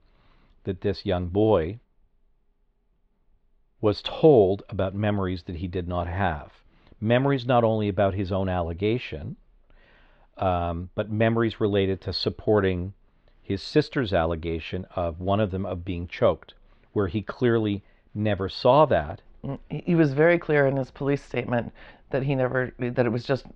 that this young boy was told about memories that he did not have. Memories not only about his own allegation, um, but memories related to supporting his sister's allegation of one of them of being choked, where he clearly never saw that he was very clear in his police statement that he never that it was just